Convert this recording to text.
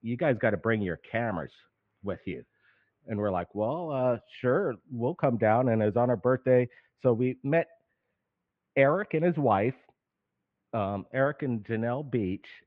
You guys gotta bring your cameras. With you. And we're like, well, uh, sure, we'll come down. And it was on our birthday. So we met Eric and his wife, um, Eric and Janelle Beach.